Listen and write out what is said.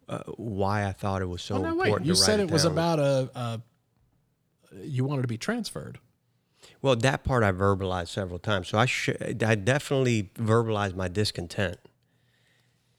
Uh, why I thought it was so oh, no, important. You to said write it down. was about a, a. You wanted to be transferred. Well, that part I verbalized several times. So I sh- I definitely verbalized my discontent.